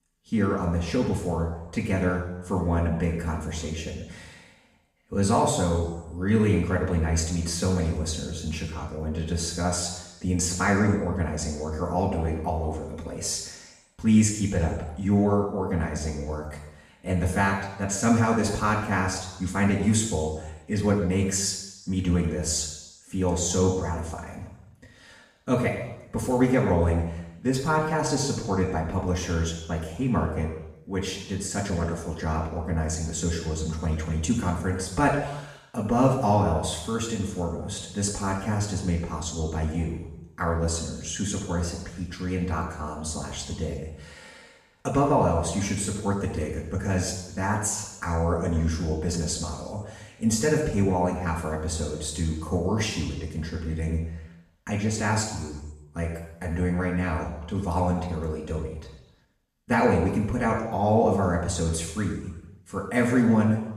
here on the show before, together for one big conversation. It was also really incredibly nice to meet so many listeners in Chicago and to discuss the inspiring organizing work you're all doing all over the place. Please keep it up. Your organizing work and the fact that somehow this podcast you find it useful is what makes me doing this feel so gratifying okay before we get rolling this podcast is supported by publishers like haymarket which did such a wonderful job organizing the socialism 2022 conference but above all else first and foremost this podcast is made possible by you our listeners who support us at patreon.com slash the dig Above all else, you should support the dig because that's our unusual business model. Instead of paywalling half our episodes to coerce you into contributing, I just ask you, like I'm doing right now, to voluntarily donate. That way, we can put out all of our episodes free for everyone